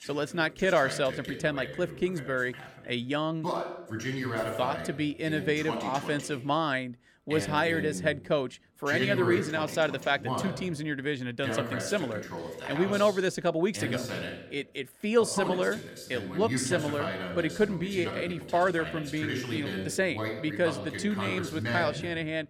So let's not kid ourselves and pretend like Cliff Kingsbury, a young, Thought to be innovative offensive mind was hired as head coach for any other reason outside of the fact that two teams in your division had done something similar. And we went over this a couple weeks ago. It, it feels similar, it looks similar. But it couldn't be any farther from being, you know, the same because the two names with Kyle Shanahan